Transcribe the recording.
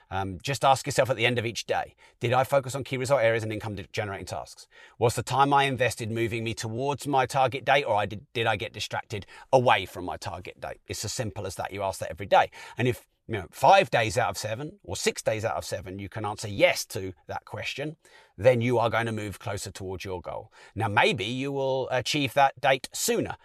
Um, just ask yourself at the end of each day Did I focus on key result areas and income generating tasks? Was the time I invested moving me towards my target date, or I did, did I get distracted away from my target date? It's as simple as that. You ask that every day. And if you know, five days out of seven, or six days out of seven, you can answer yes to that question, then you are going to move closer towards your goal. Now, maybe you will achieve that date sooner.